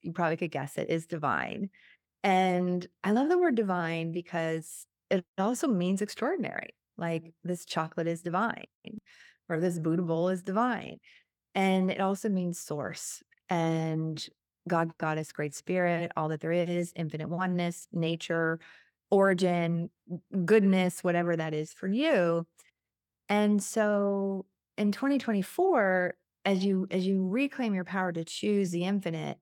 you probably could guess it, is divine. And I love the word divine because it also means extraordinary. Like this chocolate is divine, or this Buddha bowl is divine. And it also means source and God, Goddess, Great Spirit, all that there is, infinite oneness, nature, origin, goodness, whatever that is for you and so in 2024 as you as you reclaim your power to choose the infinite